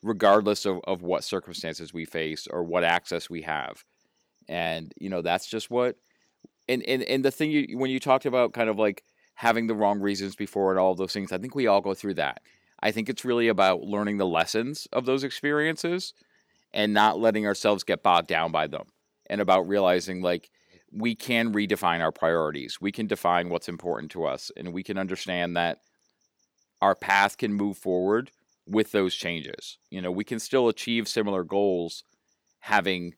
regardless of, of what circumstances we face or what access we have and you know that's just what and and, and the thing you when you talked about kind of like Having the wrong reasons before, and all those things. I think we all go through that. I think it's really about learning the lessons of those experiences and not letting ourselves get bogged down by them, and about realizing like we can redefine our priorities, we can define what's important to us, and we can understand that our path can move forward with those changes. You know, we can still achieve similar goals having